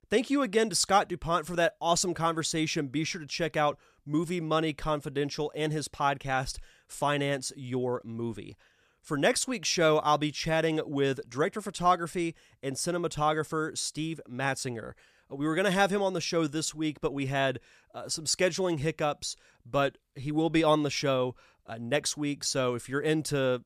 Thank you again to Scott DuPont for that awesome conversation. Be sure to check out Movie Money Confidential and his podcast, Finance Your Movie. For next week's show, I'll be chatting with director of photography and cinematographer Steve Matzinger we were going to have him on the show this week but we had uh, some scheduling hiccups but he will be on the show uh, next week so if you're into